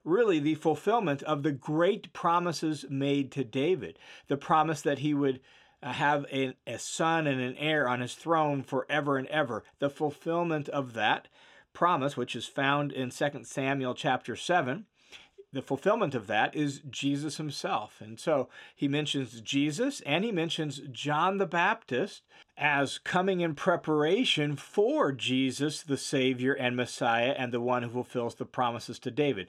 Really, the fulfillment of the great promises made to David, the promise that he would have a, a son and an heir on his throne forever and ever, the fulfillment of that promise, which is found in 2 Samuel chapter 7, the fulfillment of that is Jesus himself. And so he mentions Jesus and he mentions John the Baptist as coming in preparation for Jesus, the Savior and Messiah, and the one who fulfills the promises to David.